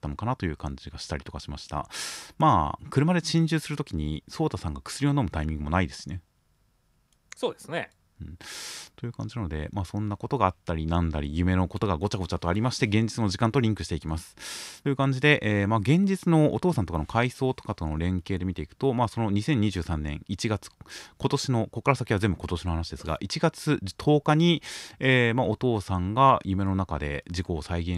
たのかなという感じがしたりとかしました まあ車で鎮住するときにソー太さんが薬を飲むタイミングもないですねそうですね。という感じなので、まあ、そんなことがあったり、なんだり、夢のことがごちゃごちゃとありまして、現実の時間とリンクしていきます。という感じで、えーまあ、現実のお父さんとかの階層とかとの連携で見ていくと、まあ、その2023年1月、今年の、ここから先は全部今年の話ですが、1月10日に、えーまあ、お父さんが夢の中で事故を再